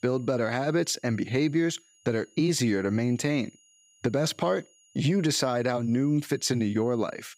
build better habits and behaviors that are easier to maintain. The best part? You decide how Noom fits into your life,